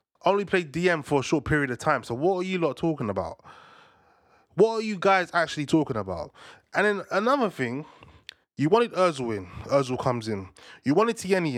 only played DM for a short period of time. So what are you lot talking about? What are you guys actually talking about? And then another thing, you wanted Erzul in. Ozil comes in. You wanted Tienny